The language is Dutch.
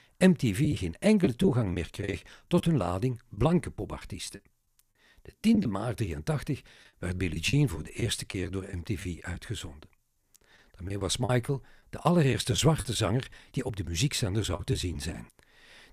MTV geen enkele toegang meer kreeg tot hun lading blanke popartiesten. De 10e maart 1983 werd Billie Jean voor de eerste keer door MTV uitgezonden. Daarmee was Michael de allereerste zwarte zanger die op de muziekzender zou te zien zijn.